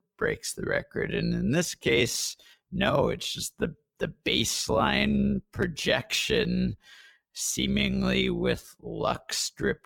breaks the record and in this case no it's just the the baseline projection Seemingly with luck